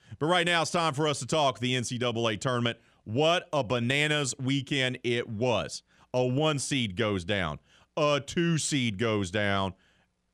But right now it's time for us to talk the NCAA tournament. What a bananas weekend it was. A one seed goes down, a two seed goes down,